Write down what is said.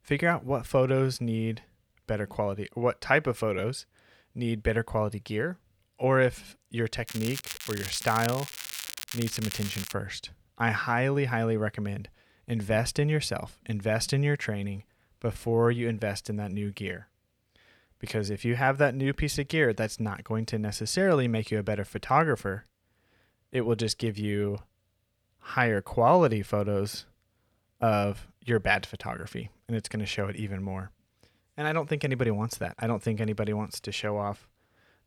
figure out what photos need better quality, what type of photos need better quality gear or if your technique or your style needs some attention first i highly highly recommend invest in yourself invest in your training before you invest in that new gear because if you have that new piece of gear that's not going to necessarily make you a better photographer it will just give you higher quality photos of your bad photography and it's going to show it even more and i don't think anybody wants that i don't think anybody wants to show off